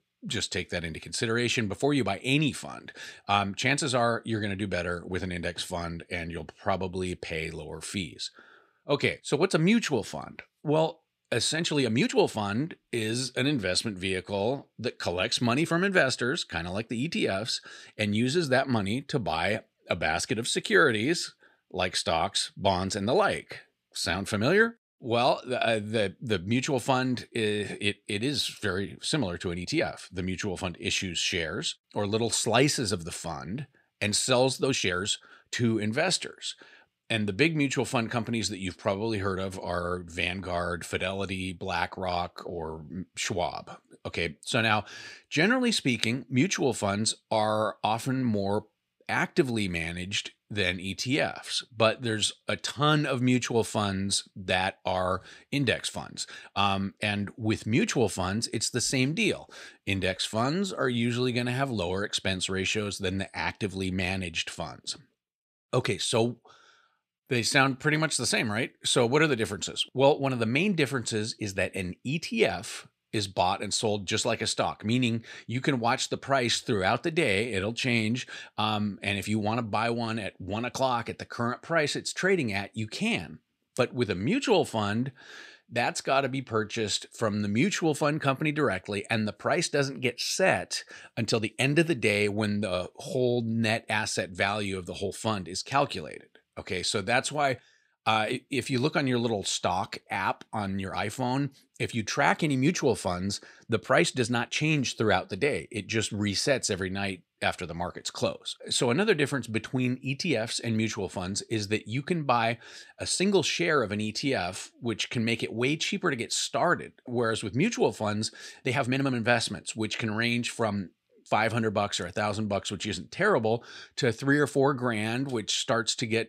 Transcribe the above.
just take that into consideration before you buy any fund. Um, chances are you're going to do better with an index fund and you'll probably pay lower fees. Okay, so what's a mutual fund? Well, essentially, a mutual fund is an investment vehicle that collects money from investors, kind of like the ETFs, and uses that money to buy a basket of securities like stocks, bonds, and the like. Sound familiar? Well, the, the the mutual fund is, it it is very similar to an ETF. The mutual fund issues shares or little slices of the fund and sells those shares to investors. And the big mutual fund companies that you've probably heard of are Vanguard, Fidelity, BlackRock, or Schwab. Okay. So now, generally speaking, mutual funds are often more Actively managed than ETFs, but there's a ton of mutual funds that are index funds. Um, and with mutual funds, it's the same deal. Index funds are usually going to have lower expense ratios than the actively managed funds. Okay, so they sound pretty much the same, right? So what are the differences? Well, one of the main differences is that an ETF. Is bought and sold just like a stock, meaning you can watch the price throughout the day. It'll change. Um, and if you want to buy one at one o'clock at the current price it's trading at, you can. But with a mutual fund, that's got to be purchased from the mutual fund company directly. And the price doesn't get set until the end of the day when the whole net asset value of the whole fund is calculated. Okay. So that's why. Uh, if you look on your little stock app on your iPhone, if you track any mutual funds, the price does not change throughout the day. It just resets every night after the markets close. So, another difference between ETFs and mutual funds is that you can buy a single share of an ETF, which can make it way cheaper to get started. Whereas with mutual funds, they have minimum investments, which can range from 500 bucks or 1,000 bucks, which isn't terrible, to three or four grand, which starts to get